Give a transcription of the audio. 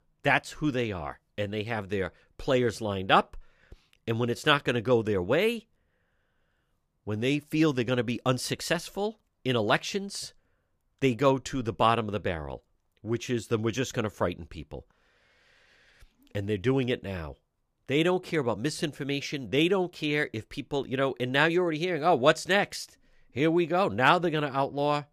That's who they are. And they have their players lined up. And when it's not going to go their way, when they feel they're going to be unsuccessful... In elections, they go to the bottom of the barrel, which is them. We're just going to frighten people, and they're doing it now. They don't care about misinformation. They don't care if people, you know. And now you're already hearing, oh, what's next? Here we go. Now they're going to outlaw